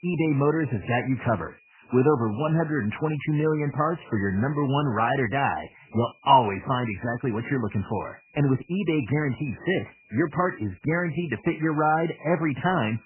eBay Motors has got you covered. With over 122 million parts for your number one ride or die, you'll always find exactly what you're looking for. And with eBay Guaranteed Fit, your part is guaranteed to fit your ride every time